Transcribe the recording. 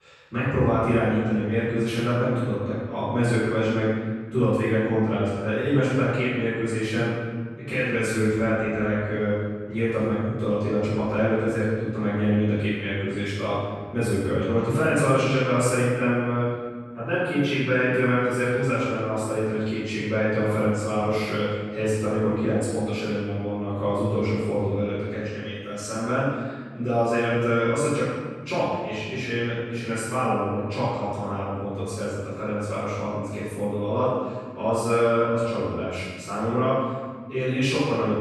megpróbált irányítani a mérkőzésen, de hát nem tudottak a mezőköves meg tudott végre kontrázni. Tehát egymás után két mérkőzésen kedvező feltételek ö, nyíltak meg Kuttor Attila csapata előtt, ezért tudta megnyerni mind a két mérkőzést a mezőköves. Na most a Ferencváros esete szerintem ö, Hát nem kétségbejtő, mert azért túlzás lenne azt állítani, hogy kétségbejtő a Ferencváros helyzet, amikor 9 pontos előnyben vannak az utolsó forduló előtt a kecskeméttel szemben, de azért az, hogy csak csak, és, és, én, és én ezt vállalom, hogy csak 63 pontot szerzett a Ferencváros 32 forduló alatt, az, az csalódás számomra. Én, én sokkal